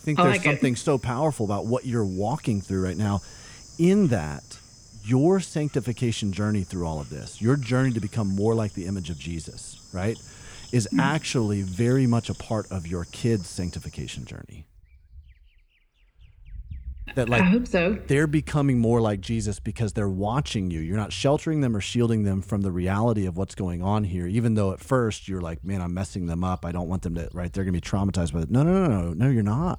think I there's like something it. so powerful about what you're walking through right now in that your sanctification journey through all of this, your journey to become more like the image of Jesus, right, is mm-hmm. actually very much a part of your kids' sanctification journey. That like I hope so. they're becoming more like Jesus because they're watching you. You're not sheltering them or shielding them from the reality of what's going on here, even though at first you're like, man, I'm messing them up. I don't want them to, right? They're gonna be traumatized by it. No, no, no, no, no, you're